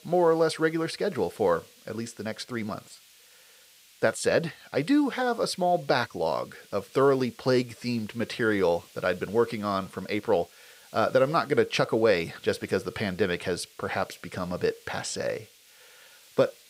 more or less regular schedule for at least the next three months. that said i do have a small backlog of thoroughly plague themed material that i'd been working on from april uh, that i'm not going to chuck away just because the pandemic has perhaps become a bit passe but